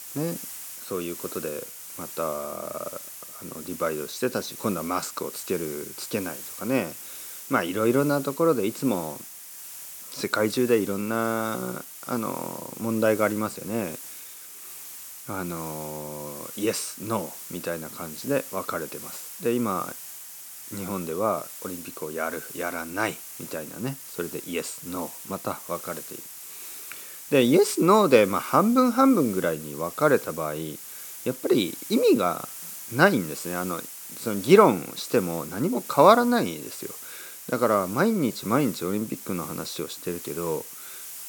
ねそういうことでまたあのディバイドしてたし今度はマスクをつけるつけないとかねまあいろいろなところでいつも世界中でいろんなあの問題がありますよね。あの、イエス、ノーみたいな感じで分かれてます。で、今、日本ではオリンピックをやる、やらないみたいなね、それでイエス、ノー、また分かれている。で、イエス、ノーで半分半分ぐらいに分かれた場合、やっぱり意味がないんですね。あの、その議論しても何も変わらないですよ。だから、毎日毎日オリンピックの話をしてるけど、